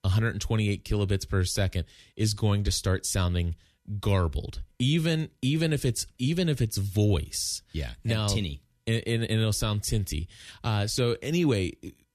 kilobits per second is going to start sounding garbled, even even if it's even if it's voice, yeah, now tinny and, and it'll sound tinny. Uh, so anyway.